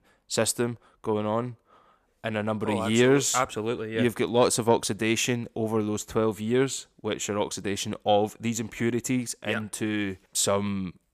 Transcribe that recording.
system going on. In a number of oh, years. Absolutely, absolutely, yeah. You've got lots of oxidation over those 12 years, which are oxidation of these impurities yeah. into some